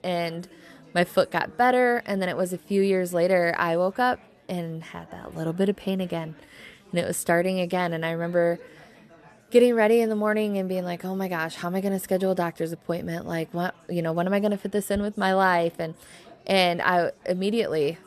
and my foot got better and then it was a few years later I woke up and had that little bit of pain again and it was starting again and i remember getting ready in the morning and being like oh my gosh how am i going to schedule a doctor's appointment like what you know when am i going to fit this in with my life and and i immediately